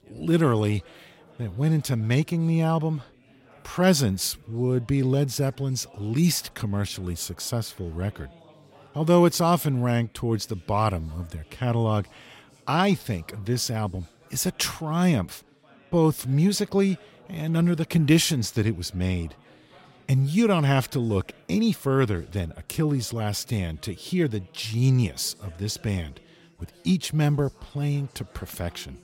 literally, that went into making the album, Presence would be Led Zeppelin's least commercially successful record. Although it's often ranked towards the bottom of their catalog, I think this album is a triumph, both musically and under the conditions that it was made. And you don't have to look any further than Achilles' last stand to hear the genius of this band, with each member playing to perfection.